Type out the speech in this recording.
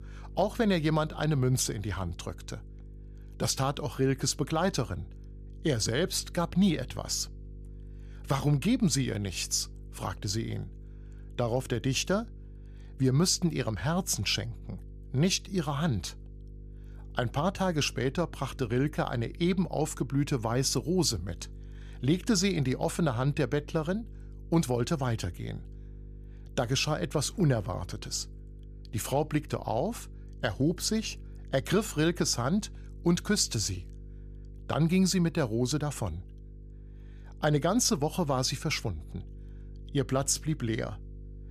auch wenn ihr jemand eine Münze in die Hand drückte. Das tat auch Rilkes Begleiterin. Er selbst gab nie etwas. Warum geben Sie ihr nichts? fragte sie ihn. Darauf der Dichter Wir müssten ihrem Herzen schenken, nicht ihrer Hand. Ein paar Tage später brachte Rilke eine eben aufgeblühte weiße Rose mit, legte sie in die offene Hand der Bettlerin und wollte weitergehen. Da geschah etwas Unerwartetes. Die Frau blickte auf, erhob sich, ergriff Rilkes Hand und küsste sie. Dann ging sie mit der Rose davon. Eine ganze Woche war sie verschwunden. Ihr Platz blieb leer.